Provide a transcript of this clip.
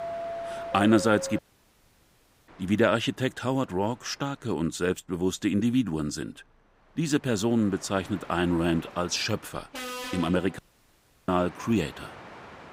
Einerseits gibt die wie der Architekt Howard Rock starke und selbstbewusste Individuen sind. Diese Personen bezeichnet Einrand als Schöpfer, im amerikanischen Original Creator.